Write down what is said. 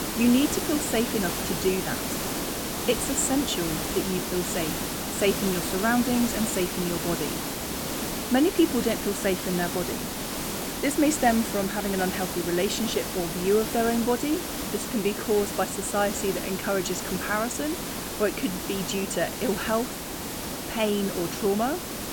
you need to feel safe enough to do that. It's essential that you feel safe, safe in your surroundings and safe in your body. Many people don't feel safe in their body. This may stem from having an unhealthy relationship or view of their own body. This can be caused by society that encourages comparison, or it could be due to ill health, pain, or trauma.